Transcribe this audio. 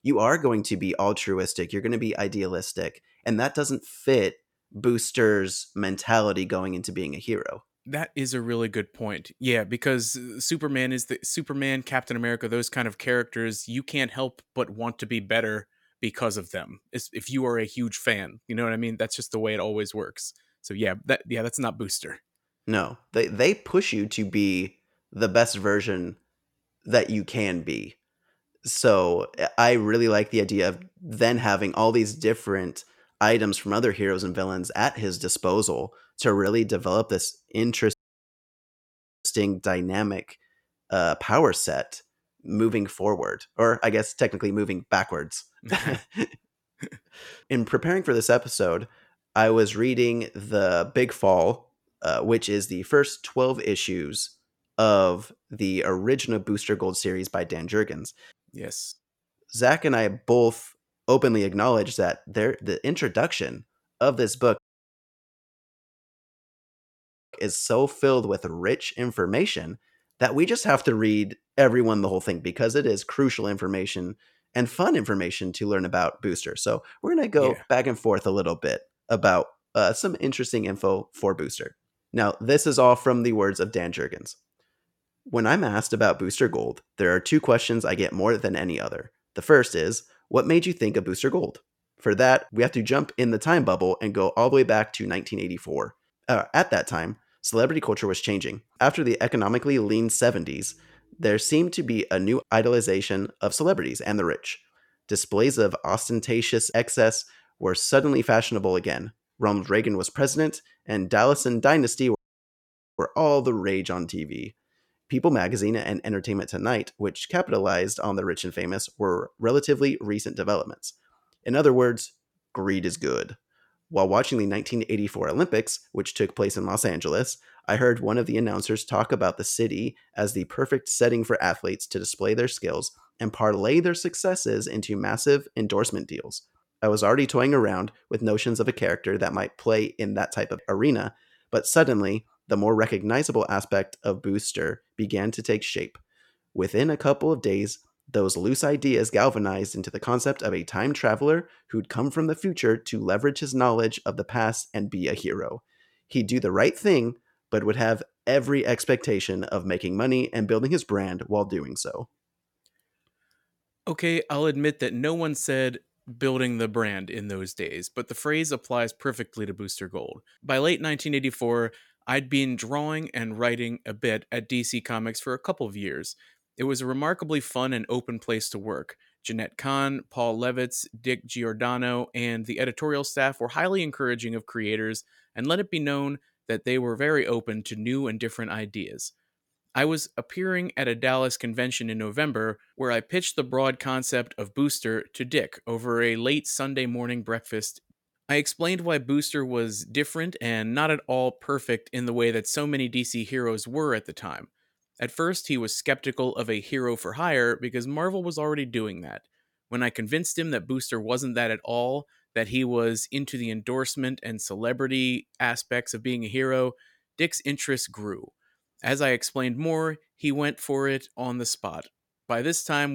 you are going to be altruistic, you're going to be idealistic. And that doesn't fit Booster's mentality going into being a hero. That is a really good point. Yeah, because Superman is the Superman, Captain America, those kind of characters, you can't help but want to be better because of them. It's, if you are a huge fan, you know what I mean? That's just the way it always works. So yeah, that yeah, that's not booster. No. They they push you to be the best version that you can be. So I really like the idea of then having all these different items from other heroes and villains at his disposal to really develop this interesting dynamic uh, power set moving forward or i guess technically moving backwards in preparing for this episode i was reading the big fall uh, which is the first 12 issues of the original booster gold series by dan jurgens yes zach and i both openly acknowledge that there, the introduction of this book is so filled with rich information that we just have to read everyone the whole thing because it is crucial information and fun information to learn about booster so we're going to go yeah. back and forth a little bit about uh, some interesting info for booster now this is all from the words of dan jurgens when i'm asked about booster gold there are two questions i get more than any other the first is what made you think of booster gold for that we have to jump in the time bubble and go all the way back to 1984 uh, at that time, celebrity culture was changing. After the economically lean 70s, there seemed to be a new idolization of celebrities and the rich. Displays of ostentatious excess were suddenly fashionable again. Ronald Reagan was president, and Dallas and Dynasty were all the rage on TV. People Magazine and Entertainment Tonight, which capitalized on the rich and famous, were relatively recent developments. In other words, greed is good. While watching the 1984 Olympics, which took place in Los Angeles, I heard one of the announcers talk about the city as the perfect setting for athletes to display their skills and parlay their successes into massive endorsement deals. I was already toying around with notions of a character that might play in that type of arena, but suddenly the more recognizable aspect of Booster began to take shape. Within a couple of days, those loose ideas galvanized into the concept of a time traveler who'd come from the future to leverage his knowledge of the past and be a hero. He'd do the right thing, but would have every expectation of making money and building his brand while doing so. Okay, I'll admit that no one said building the brand in those days, but the phrase applies perfectly to Booster Gold. By late 1984, I'd been drawing and writing a bit at DC Comics for a couple of years. It was a remarkably fun and open place to work. Jeanette Kahn, Paul Levitz, Dick Giordano, and the editorial staff were highly encouraging of creators and let it be known that they were very open to new and different ideas. I was appearing at a Dallas convention in November where I pitched the broad concept of Booster to Dick over a late Sunday morning breakfast. I explained why Booster was different and not at all perfect in the way that so many DC heroes were at the time. At first, he was skeptical of a hero for hire because Marvel was already doing that. When I convinced him that Booster wasn't that at all, that he was into the endorsement and celebrity aspects of being a hero, Dick's interest grew. As I explained more, he went for it on the spot. By this time